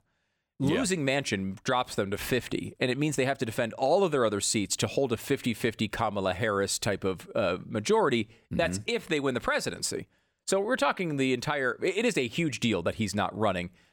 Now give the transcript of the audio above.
losing yeah. mansion drops them to 50 and it means they have to defend all of their other seats to hold a 50-50 kamala harris type of uh, majority that's mm-hmm. if they win the presidency so we're talking the entire it is a huge deal that he's not running